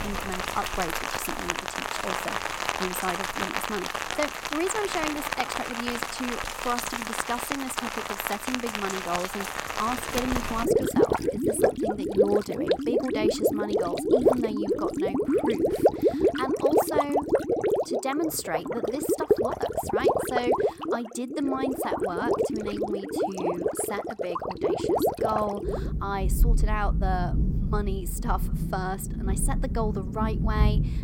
incremental upgrades which is something that I teach also inside of limitless money. So the reason I'm sharing this extract with you is to for us to be discussing this topic of setting big money goals and ask getting you to ask yourself is this something that you're doing big audacious money goals even though you've got no proof. And also to demonstrate that this stuff works, right? So I did the mindset work to enable me to set a big audacious goal. I sorted out the money stuff first and I set the goal the right way